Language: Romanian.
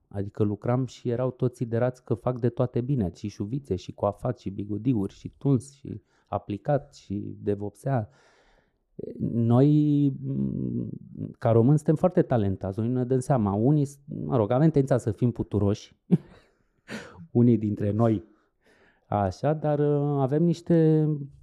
Adică lucram și erau toți siderați că fac de toate bine. Și șuvițe, și coafat, și bigudiuri, și tuns, și aplicat, și devopsea noi ca români suntem foarte talentați, noi ne dăm seama, unii, mă rog, avem să fim puturoși, <gântu-i> unii dintre noi, așa, dar avem niște,